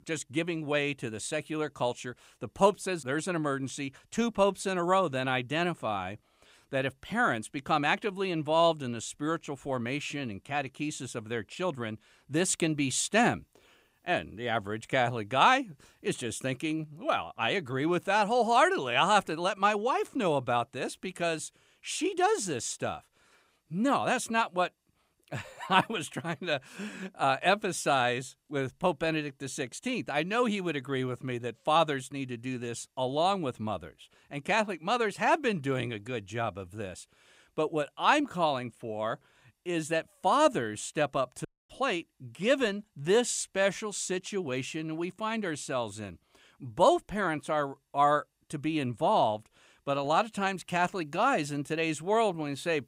just giving way to the secular culture. The Pope says there's an emergency. Two popes in a row then identify that if parents become actively involved in the spiritual formation and catechesis of their children, this can be stemmed. And the average Catholic guy is just thinking, well, I agree with that wholeheartedly. I'll have to let my wife know about this because she does this stuff. No, that's not what I was trying to uh, emphasize with Pope Benedict XVI. I know he would agree with me that fathers need to do this along with mothers. And Catholic mothers have been doing a good job of this. But what I'm calling for. Is that fathers step up to plate given this special situation we find ourselves in? Both parents are are to be involved, but a lot of times Catholic guys in today's world, when we say